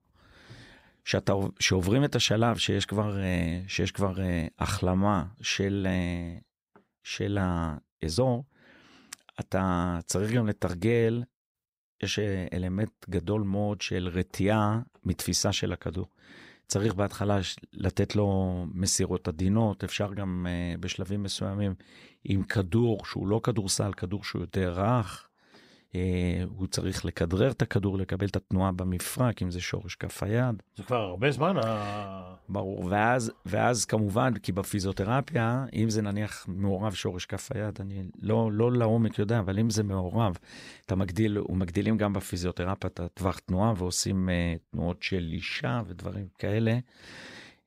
שאתה, שעוברים את השלב שיש כבר שיש כבר החלמה של, של האזור, אתה צריך גם לתרגל, יש אלמנט גדול מאוד של רתיעה, מתפיסה של הכדור צריך בהתחלה לתת לו מסירות עדינות אפשר גם בשלבים מסוימים עם כדור שהוא לא כדורסל כדור שהוא יותר רך. הוא צריך לכדרר את הכדור, לקבל את התנועה במפרק, אם זה שורש כף היד. זה כבר הרבה זמן. ברור, ואז, ואז כמובן, כי בפיזיותרפיה, אם זה נניח מעורב שורש כף היד, אני לא, לא לעומק יודע, אבל אם זה מעורב, אתה מגדיל, ומגדילים גם בפיזיותרפיה את הטווח תנועה, ועושים uh, תנועות של לישה ודברים כאלה.